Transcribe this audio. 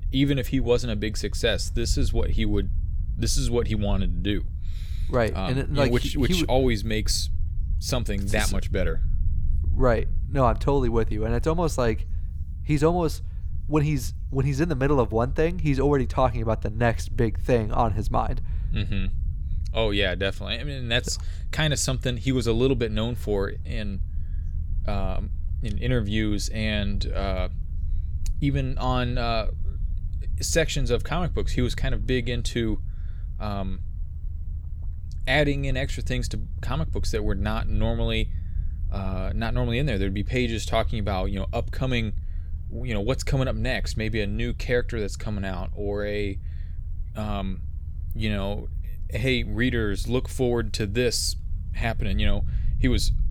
even if he wasn't a big success, this is what he would. This is what he wanted to do. Right, um, and, it, and like know, which he, he which would, always makes something that this, much better. Right. No, I'm totally with you, and it's almost like he's almost when he's. When he's in the middle of one thing, he's already talking about the next big thing on his mind. Mm-hmm. Oh yeah, definitely. I mean, that's kind of something he was a little bit known for in um, in interviews and uh, even on uh, sections of comic books. He was kind of big into um, adding in extra things to comic books that were not normally uh, not normally in there. There'd be pages talking about you know upcoming you know what's coming up next maybe a new character that's coming out or a um, you know hey readers look forward to this happening you know he was